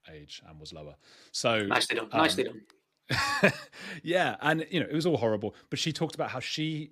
age and was lower so nice they don't yeah and you know it was all horrible but she talked about how she